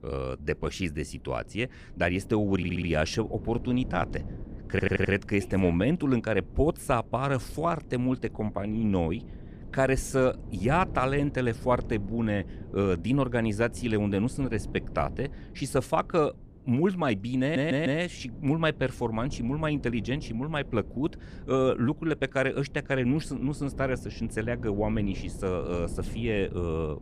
depășiți de situație, dar este o uriașă oportunitate. Cred că este momentul în care pot să apară foarte multe companii noi care să ia talentele foarte bune uh, din organizațiile unde nu sunt respectate și să facă mult mai bine și mult mai performant și mult mai inteligent și mult mai plăcut, uh, lucrurile pe care ăștia care nu sunt, nu sunt stare să-și înțeleagă oamenii și să, uh, să fie uh,